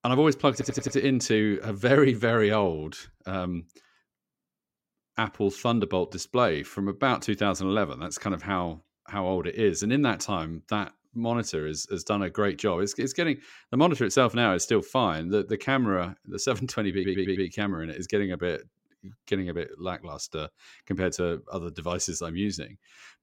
and i've always plugged it into a very very old um apple thunderbolt display from about 2011 that's kind of how how old it is and in that time that Monitor has has done a great job. It's it's getting the monitor itself now is still fine. The the camera, the seven hundred and twenty p camera in it is getting a bit getting a bit lackluster compared to other devices I am using,